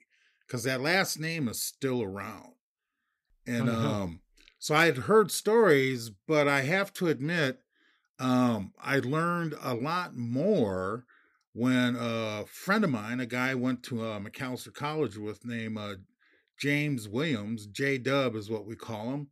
because that last name is still around. And mm-hmm. um so, I would heard stories, but I have to admit. Um, i learned a lot more when a friend of mine a guy I went to uh, mcallister college with named uh, james williams j dub is what we call him